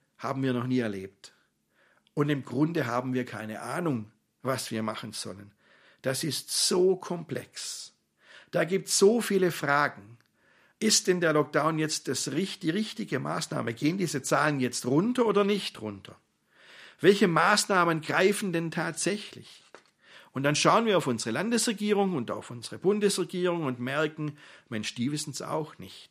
haben wir noch nie erlebt. Und im Grunde haben wir keine Ahnung, was wir machen sollen. Das ist so komplex. Da gibt es so viele Fragen. Ist denn der Lockdown jetzt das, die richtige Maßnahme? Gehen diese Zahlen jetzt runter oder nicht runter? Welche Maßnahmen greifen denn tatsächlich? Und dann schauen wir auf unsere Landesregierung und auf unsere Bundesregierung und merken, Mensch, die wissen es auch